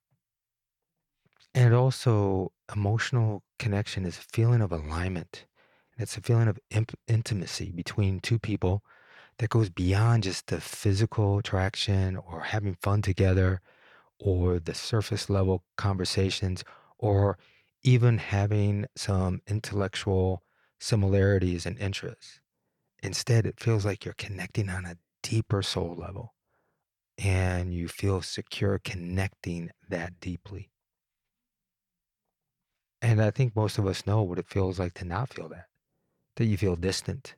And also, emotional connection is a feeling of alignment. It's a feeling of imp- intimacy between two people that goes beyond just the physical attraction or having fun together or the surface level conversations or even having some intellectual similarities and interests. Instead, it feels like you're connecting on a deeper soul level and you feel secure connecting that deeply and i think most of us know what it feels like to not feel that that you feel distant